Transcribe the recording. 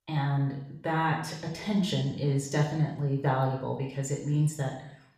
And that attention is definitely valuable because it means that